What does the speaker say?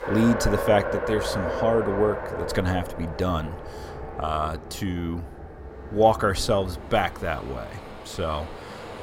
lead to the fact that there's some hard work that's going to have to be done uh, to walk ourselves back that way. So,